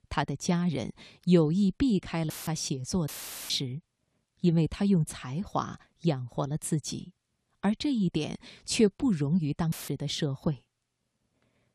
他的家人有意避开了他写作实，因为他用才华养活了自己，而这一点却不容于当时的社会